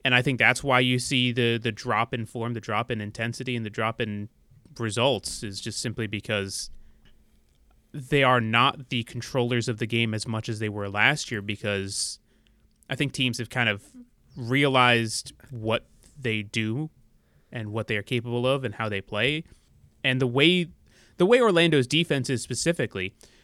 And I think that's why you see the, the drop in form, the drop in intensity, and the drop in results is just simply because they are not the controllers of the game as much as they were last year. Because I think teams have kind of realized what they do and what they are capable of and how they play. And the way, the way Orlando's defense is specifically,